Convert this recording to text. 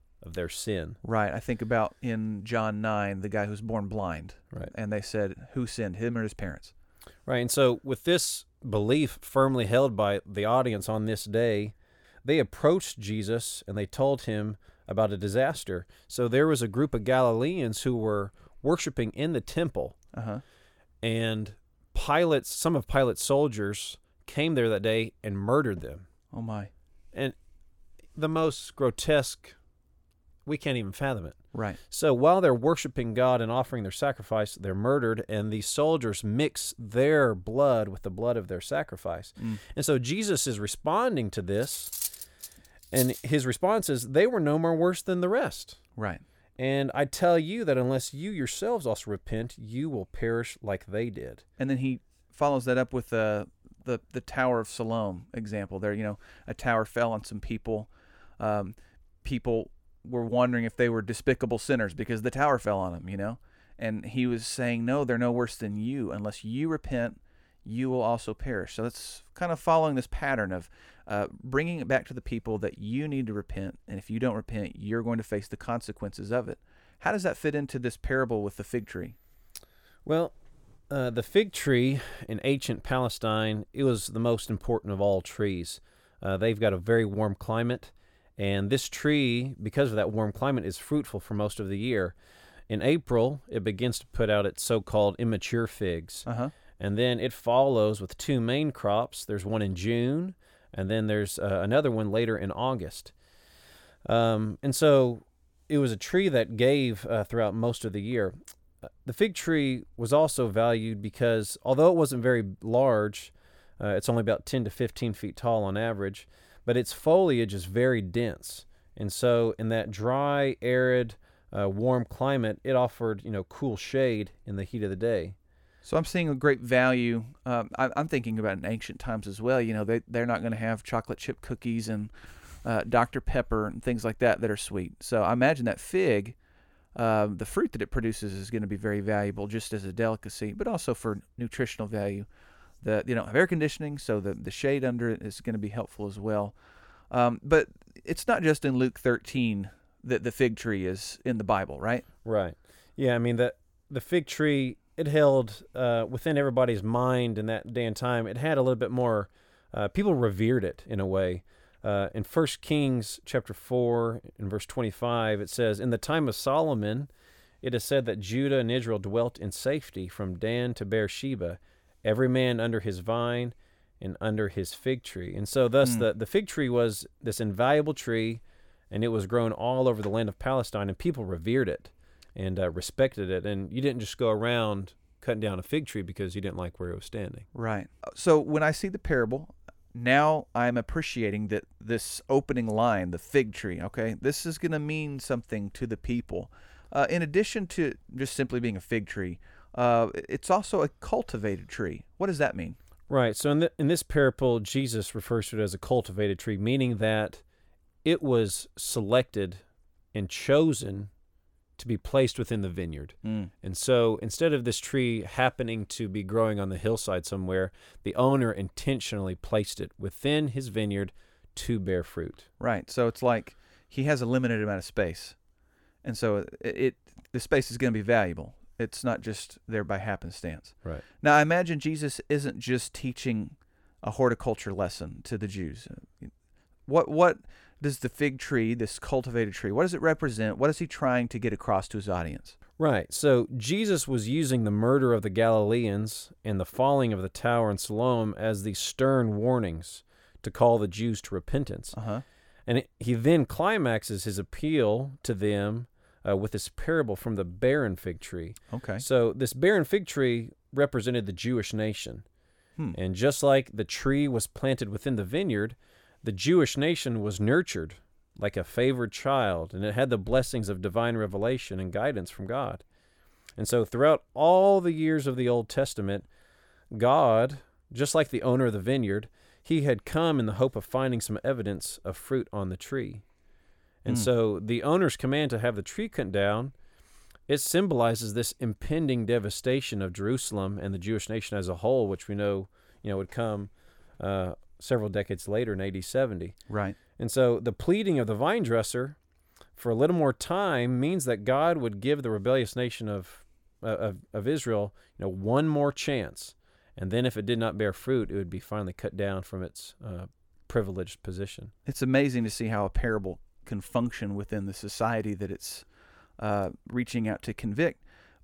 of their sin right i think about in john 9 the guy who's born blind right and they said who sinned him or his parents right and so with this belief firmly held by the audience on this day they approached jesus and they told him about a disaster so there was a group of galileans who were worshiping in the temple uh-huh. and pilots some of pilate's soldiers came there that day and murdered them oh my and the most grotesque we can't even fathom it. Right. So while they're worshiping God and offering their sacrifice, they're murdered, and these soldiers mix their blood with the blood of their sacrifice. Mm. And so Jesus is responding to this, and his response is they were no more worse than the rest. Right. And I tell you that unless you yourselves also repent, you will perish like they did. And then he follows that up with uh, the, the Tower of Siloam example there. You know, a tower fell on some people. Um, people were wondering if they were despicable sinners because the tower fell on them you know and he was saying no they're no worse than you unless you repent you will also perish so that's kind of following this pattern of uh, bringing it back to the people that you need to repent and if you don't repent you're going to face the consequences of it how does that fit into this parable with the fig tree well uh, the fig tree in ancient palestine it was the most important of all trees uh, they've got a very warm climate and this tree, because of that warm climate, is fruitful for most of the year. In April, it begins to put out its so called immature figs. Uh-huh. And then it follows with two main crops there's one in June, and then there's uh, another one later in August. Um, and so it was a tree that gave uh, throughout most of the year. The fig tree was also valued because although it wasn't very large, uh, it's only about 10 to 15 feet tall on average. But its foliage is very dense. And so, in that dry, arid, uh, warm climate, it offered you know, cool shade in the heat of the day. So, I'm seeing a great value. Um, I, I'm thinking about in ancient times as well. You know, they, They're not going to have chocolate chip cookies and uh, Dr. Pepper and things like that that are sweet. So, I imagine that fig, uh, the fruit that it produces, is going to be very valuable just as a delicacy, but also for nutritional value. They you don't know, have air conditioning, so the, the shade under it is going to be helpful as well. Um, but it's not just in Luke 13 that the fig tree is in the Bible, right? Right? Yeah, I mean the the fig tree it held uh, within everybody's mind in that day and time, it had a little bit more uh, people revered it in a way. Uh, in First Kings chapter four and verse 25, it says, in the time of Solomon, it is said that Judah and Israel dwelt in safety from Dan to Beersheba. Every man under his vine and under his fig tree. And so, thus, mm. the, the fig tree was this invaluable tree, and it was grown all over the land of Palestine, and people revered it and uh, respected it. And you didn't just go around cutting down a fig tree because you didn't like where it was standing. Right. So, when I see the parable, now I'm appreciating that this opening line, the fig tree, okay, this is going to mean something to the people. Uh, in addition to just simply being a fig tree. Uh, it's also a cultivated tree. What does that mean? Right. So, in, the, in this parable, Jesus refers to it as a cultivated tree, meaning that it was selected and chosen to be placed within the vineyard. Mm. And so, instead of this tree happening to be growing on the hillside somewhere, the owner intentionally placed it within his vineyard to bear fruit. Right. So, it's like he has a limited amount of space. And so, it, it, the space is going to be valuable. It's not just there by happenstance. Right now, I imagine Jesus isn't just teaching a horticulture lesson to the Jews. What, what does the fig tree, this cultivated tree, what does it represent? What is he trying to get across to his audience? Right. So Jesus was using the murder of the Galileans and the falling of the tower in Siloam as these stern warnings to call the Jews to repentance, uh-huh. and he then climaxes his appeal to them. Uh, with this parable from the barren fig tree okay so this barren fig tree represented the jewish nation hmm. and just like the tree was planted within the vineyard the jewish nation was nurtured like a favored child and it had the blessings of divine revelation and guidance from god and so throughout all the years of the old testament god just like the owner of the vineyard he had come in the hope of finding some evidence of fruit on the tree and mm. so the owner's command to have the tree cut down, it symbolizes this impending devastation of Jerusalem and the Jewish nation as a whole, which we know, you know, would come uh, several decades later in AD 70. Right. And so the pleading of the vine dresser for a little more time means that God would give the rebellious nation of uh, of of Israel, you know, one more chance. And then if it did not bear fruit, it would be finally cut down from its uh, privileged position. It's amazing to see how a parable. Can function within the society that it's uh, reaching out to convict,